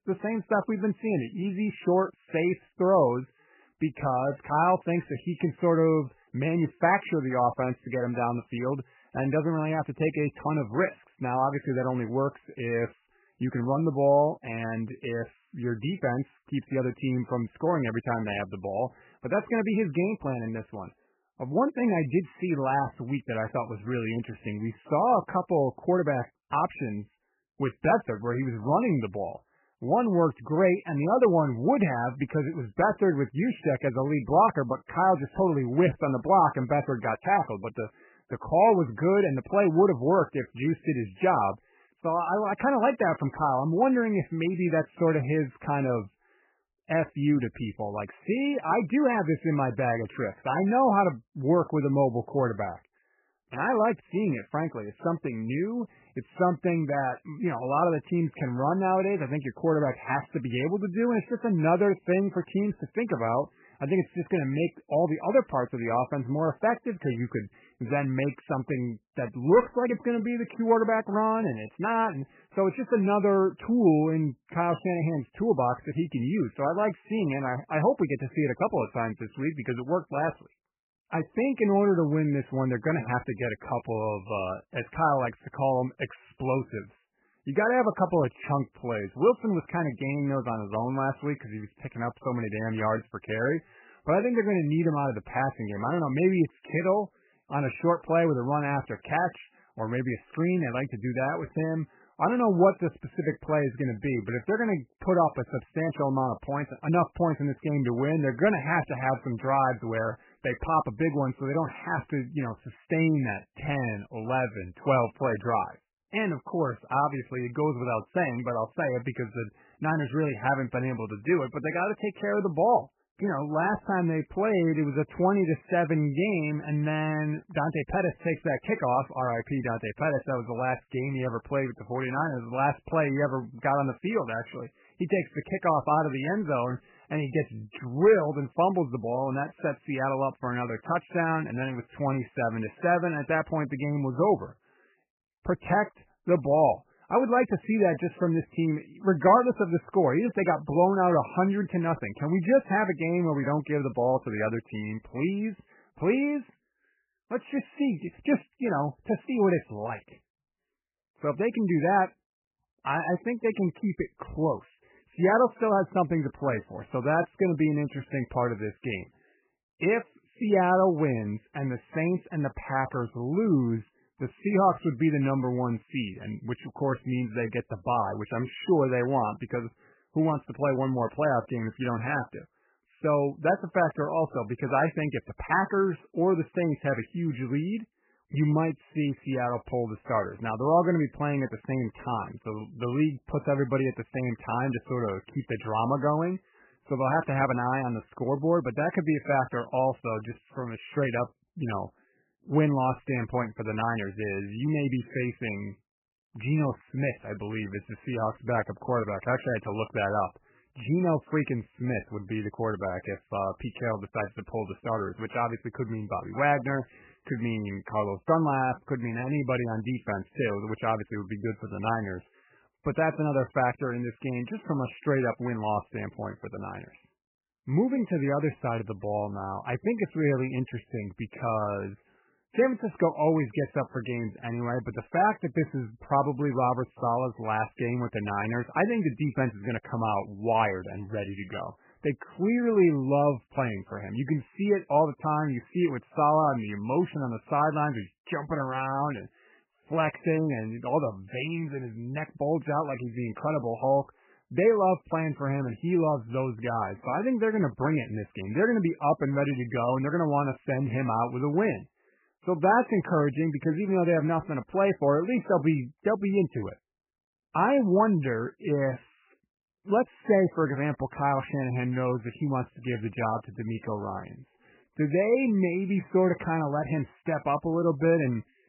the same stuff we've been seeing, the easy, short, safe throws because Kyle thinks that he can sort of manufacture the offense to get him down the field and doesn't really have to take a ton of risks. Now, obviously that only works if you can run the ball and if your defense keeps the other team from scoring every time they have the ball, but that's going to be his game plan in this one. One thing I did see last week that I thought was really interesting, we saw a couple of quarterback options with Bethard, where he was running the ball. One worked great, and the other one would have because it was Bethard with Juszczyk as a lead blocker. But Kyle just totally whiffed on the block, and Bethard got tackled. But the the call was good, and the play would have worked if Juice did his job. So I, I kind of like that from Kyle. I'm wondering if maybe that's sort of his kind of. F you to people. Like, see, I do have this in my bag of tricks. I know how to work with a mobile quarterback. And I liked seeing it, frankly. It's something new. It's something that, you know, a lot of the teams can run nowadays. I think your quarterback has to be able to do. And it's just another thing for teams to think about. I think it's just going to make all the other parts of the offense more effective, because you could then make something that looks like it's going to be the Q quarterback run and it's not. And so it's just another tool in Kyle Shanahan's toolbox that he can use. So I like seeing it. And I, I hope we get to see it a couple of times this week because it worked last week. I think in order to win this one, they're going to have to get a couple of, uh, as Kyle likes to call them, explosives. You got to have a couple of chunk plays. Wilson was kind of gaining those on his own last week because he was picking up so many damn yards per carry. But I think they're going to need him out of the passing game. I don't know. Maybe it's Kittle on a short play with a run after catch, or maybe a screen. They like to do that with him. I don't know what the specific play is going to be, but if they're going to put up a substantial amount of points, enough points in this game to win, they're going to have to have some drives where they pop a big one so they don't have to, you know, sustain that 10, 11, 12 play drive. And of course, obviously it goes without saying, but I'll say it because the Niners really haven't been able to do it, but they got to take care of the ball. You know, last time they played, it was a twenty to seven game, and then Dante Pettis takes that kickoff, R.I.P. Dante Pettis. That was the last game he ever played with the 49ers, the last play he ever got on the field, actually. He takes the kickoff out of the end zone and he gets drilled and fumbles the ball, and that sets Seattle up for another touchdown. And then it was twenty-seven to seven. At that point, the game was over. Protect the ball. I would like to see that just from this team, regardless of the score. Even if they got blown out 100 to nothing, can we just have a game where we don't give the ball to the other team? Please, please. Let's just see, just, you know, to see what it's like. So if they can do that, I, I think they can keep it close. Seattle still has something to play for. So that's going to be an interesting part of this game. If Seattle wins and the Saints and the Packers lose, the Seahawks would be the number 1 seed and which of course means they get the bye which i'm sure they want because who wants to play one more playoff game if you don't have to so that's a factor also because i think if the packers or the saints have a huge lead you might see seattle pull the starters now they're all going to be playing at the same time so the league puts everybody at the same time to sort of keep the drama going so they'll have to have an eye on the scoreboard but that could be a factor also just from a straight up you know Win loss standpoint for the Niners is you may be facing Geno Smith, I believe, as the Seahawks backup quarterback. Actually, I actually had to look that up. Geno freaking Smith would be the quarterback if uh, Pete Carroll decides to pull the starters, which obviously could mean Bobby Wagner, could mean Carlos Dunlap, could mean anybody on defense too, which obviously would be good for the Niners. But that's another factor in this game, just from a straight up win loss standpoint for the Niners. Moving to the other side of the ball now, I think it's really interesting because. San Francisco always gets up for games anyway, but the fact that this is probably Robert Sala's last game with the Niners, I think the defense is going to come out wired and ready to go. They clearly love playing for him. You can see it all the time. You see it with Sala and the emotion on the sidelines where he's jumping around and flexing and all the veins in his neck bulge out like he's the Incredible Hulk. They love playing for him and he loves those guys. So I think they're going to bring it in this game. They're going to be up and ready to go and they're going to want to send him out with a win. So that's encouraging, because even though they have nothing to play for, at least they'll be they'll be into it. I wonder if, let's say, for example, Kyle Shanahan knows that he wants to give the job to D'Amico Ryans. Do they maybe sort of kind of let him step up a little bit and,